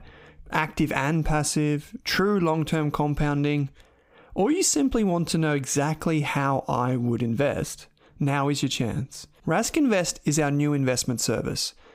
active and passive, true long term compounding, or you simply want to know exactly how I would invest, now is your chance. Rask Invest is our new investment service.